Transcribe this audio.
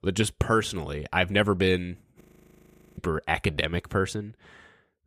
just personally i've never been super academic person